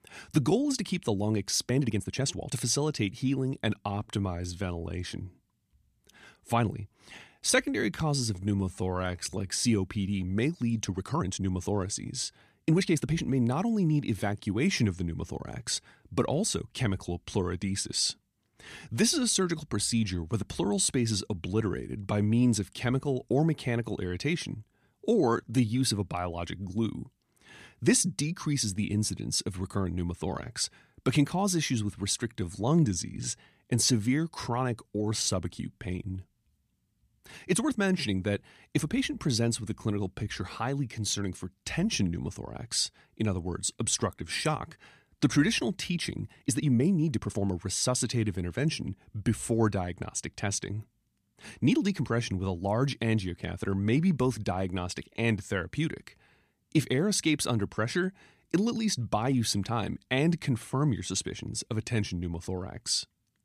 The goal is to keep the lung expanded against the chest wall to facilitate healing and optimize ventilation. Finally, secondary causes of pneumothorax like COPD may lead to recurrent pneumothoraces, in which case the patient may not only need evacuation of the pneumothorax, but also chemical pleurodesis. This is a surgical procedure where the pleural space is obliterated by means of chemical or mechanical irritation or the use of a biologic glue. This decreases the incidence of recurrent pneumothorax, but can cause issues with restrictive lung disease and severe chronic or subacute pain. It's worth mentioning that if a patient presents with a clinical picture highly concerning for tension pneumothorax, in other words, obstructive shock, the traditional teaching is that you may need to perform a resuscitative intervention before diagnostic testing. Needle decompression with a large angiocatheter may be both diagnostic and therapeutic. If air escapes under pressure, it'll at least buy you some time and confirm your suspicions of a tension pneumothorax.